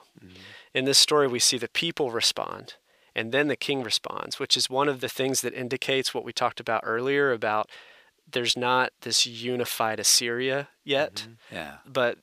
In this story, we see the people respond and then the king responds, which is one of the things that indicates what we talked about earlier about there's not this unified Assyria yet, mm-hmm. yeah. but